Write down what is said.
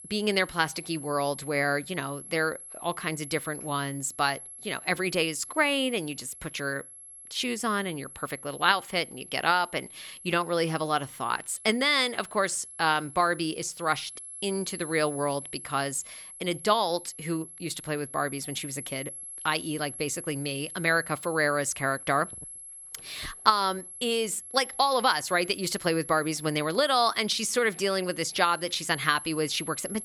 being in their plasticky world, where you know they're all kinds of different ones, but you know every day is great, and you just put your shoes on and your perfect little outfit, and you get up, and you don't really have a lot of thoughts. And then, of course, um, Barbie is thrushed into the real world because an adult who used to play with Barbies when she was a kid, i.e., like basically me, America Ferreira's character, um, is like all of us, right, that used to play with Barbies when they were little and she's sort of dealing with this job that she's unhappy with. She works at